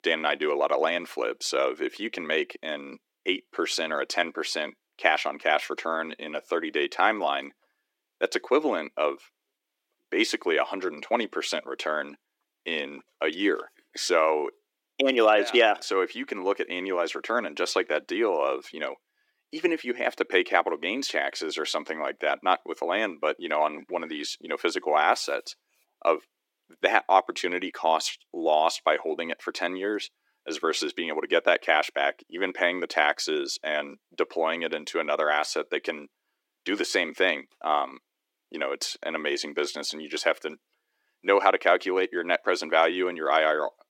Dan and I do a lot of land flips of if you can make an eight percent or a ten percent cash on cash return in a thirty day timeline, that's equivalent of basically a hundred and twenty percent return in a year. So annualized yeah. yeah so if you can look at annualized return and just like that deal of you know even if you have to pay capital gains taxes or something like that not with the land but you know on one of these you know physical assets of that opportunity cost lost by holding it for 10 years as versus being able to get that cash back even paying the taxes and deploying it into another asset that can do the same thing um you know it's an amazing business and you just have to know how to calculate your net present value and your